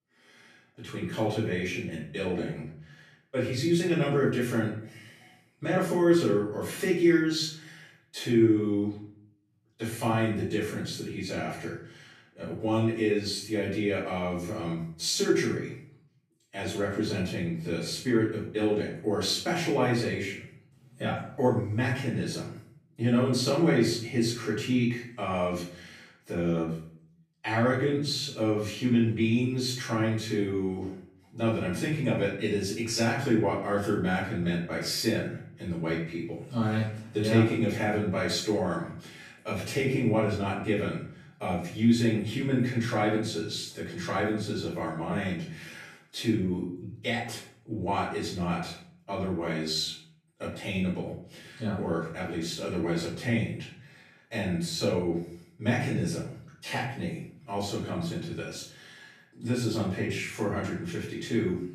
between cultivation and building. But he's using a number of different metaphors or, or figures to define the difference that he's after. Uh, one is the idea of um, surgery. As representing the spirit of building or specialization, yeah, or mechanism, you know. In some ways, his critique of the arrogance of human beings trying to—now that I'm thinking of it, it is exactly what Arthur Mackin meant by sin in *The White People*: All right. the yeah. taking of heaven by storm, of taking what is not given, of using human contrivances—the contrivances of our mind. To get what is not otherwise obtainable, yeah. or at least otherwise obtained. And so, mechanism, techni, also comes into this. This is on page 452.